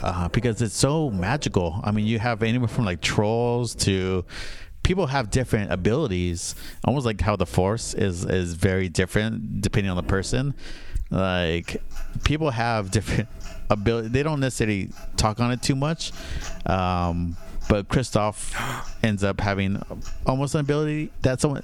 uh, because it's so magical I mean you have anywhere from like trolls to people have different abilities almost like how the force is is very different depending on the person like people have different ability they don't necessarily talk on it too much um but kristoff ends up having almost an ability that someone